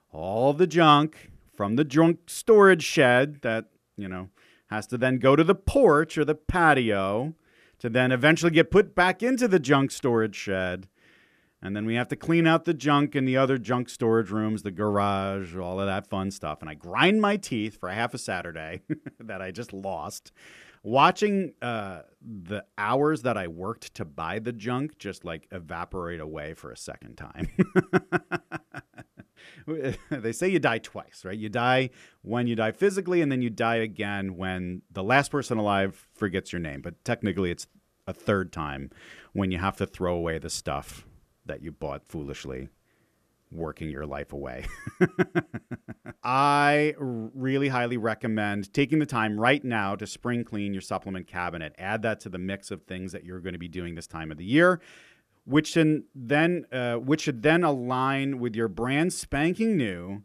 all the junk from the junk storage shed that you know has to then go to the porch or the patio to then eventually get put back into the junk storage shed. And then we have to clean out the junk in the other junk storage rooms, the garage, all of that fun stuff. And I grind my teeth for a half a Saturday that I just lost, watching uh, the hours that I worked to buy the junk just like evaporate away for a second time. they say you die twice, right? You die when you die physically, and then you die again when the last person alive forgets your name. But technically, it's a third time when you have to throw away the stuff. That you bought foolishly, working your life away. I really highly recommend taking the time right now to spring clean your supplement cabinet. Add that to the mix of things that you're going to be doing this time of the year, which should then then uh, which should then align with your brand spanking new